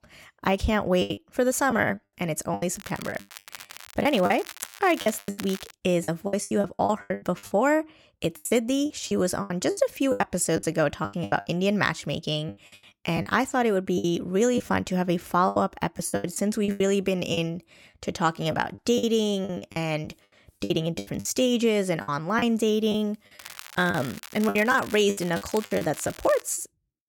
I can't wait for the summer, and it's only September. But anyway, our guest this week is a voice you have all heard before. It's Siddhi. She was on just a few episodes ago talking about Indian matchmaking, and I thought it would be really fun to have a follow up episode since we've really been in to talking about dating and dating in different stages and online dating. Um, and when you're not raised in a culture that supports,